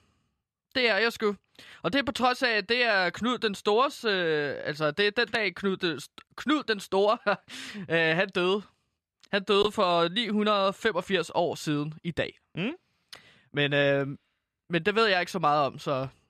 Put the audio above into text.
Det er jeg sgu. Og det er på trods af, at det er Knud den stores. Øh, altså, det er den dag, Knud, øh, Knud den Store øh, han døde. Han døde for 985 år siden i dag. Mm. Men øh, Men det ved jeg ikke så meget om, så...